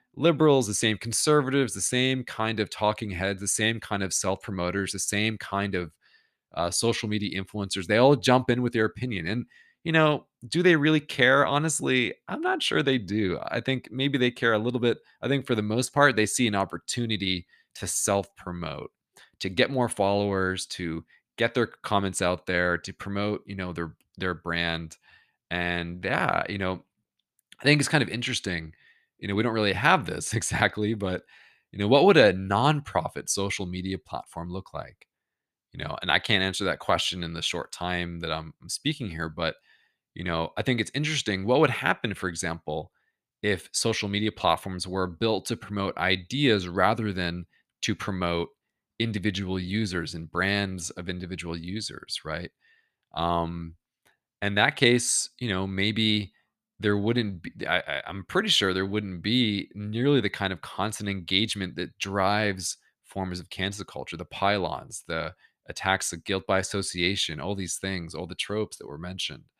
liberals the same conservatives the same kind of talking heads the same kind of self-promoters the same kind of uh, social media influencers—they all jump in with their opinion, and you know, do they really care? Honestly, I'm not sure they do. I think maybe they care a little bit. I think for the most part, they see an opportunity to self-promote, to get more followers, to get their comments out there, to promote, you know, their their brand. And yeah, you know, I think it's kind of interesting. You know, we don't really have this exactly, but you know, what would a nonprofit social media platform look like? You know, and I can't answer that question in the short time that I'm speaking here, but, you know, I think it's interesting what would happen, for example, if social media platforms were built to promote ideas rather than to promote individual users and brands of individual users, right? Um, in that case, you know, maybe there wouldn't be, I, I'm pretty sure there wouldn't be nearly the kind of constant engagement that drives forms of cancer culture, the pylons, the, Attacks of guilt by association, all these things, all the tropes that were mentioned.